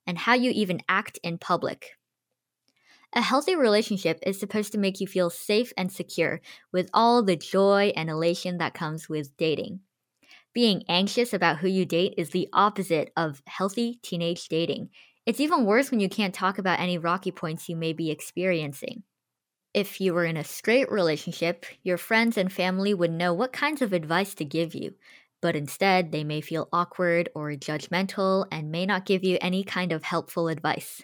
and how you even act in public. A healthy relationship is supposed to make you feel safe and secure with all the joy and elation that comes with dating. Being anxious about who you date is the opposite of healthy teenage dating. It's even worse when you can't talk about any rocky points you may be experiencing. If you were in a straight relationship, your friends and family would know what kinds of advice to give you, but instead they may feel awkward or judgmental and may not give you any kind of helpful advice.